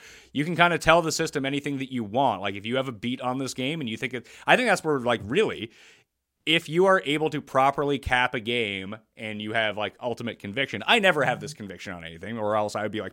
you can kind of tell the system anything that you want. Like, if you have a beat on this game and you think it, I think that's where, like, really. If you are able to properly cap a game and you have like ultimate conviction, I never have this conviction on anything, or else I would be